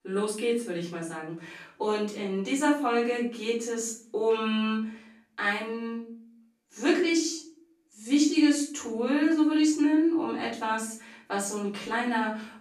los geht's, würde ich mal sagen. Und in dieser Folge geht es um ein wirklich wichtiges Tool, so würde ich es nennen, um etwas, was so ein kleiner